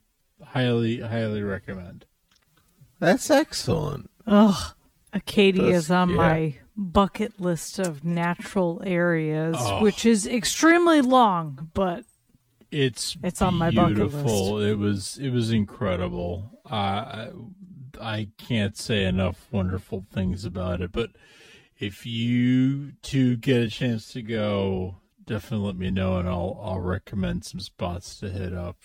Highly highly recommend. That's excellent. Ugh, Acadia that's, is on yeah. my bucket list of natural areas, oh. which is extremely long, but. It's, it's beautiful. It was it was incredible. Uh, I I can't say enough wonderful things about it. But if you two get a chance to go, definitely let me know, and I'll I'll recommend some spots to hit up